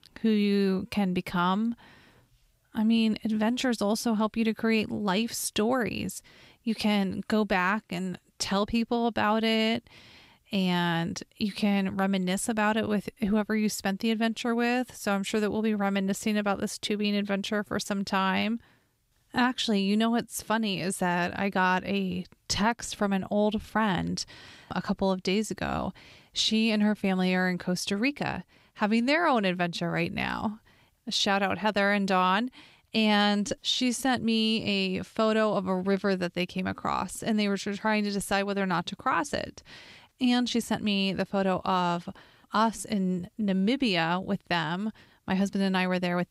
who you can become. I mean, adventures also help you to create life stories. You can go back and tell people about it, and you can reminisce about it with whoever you spent the adventure with. So I'm sure that we'll be reminiscing about this tubing adventure for some time. Actually, you know what's funny is that I got a text from an old friend a couple of days ago. She and her family are in Costa Rica having their own adventure right now. Shout out Heather and Dawn. And she sent me a photo of a river that they came across, and they were trying to decide whether or not to cross it. And she sent me the photo of us in Namibia with them my husband and i were there with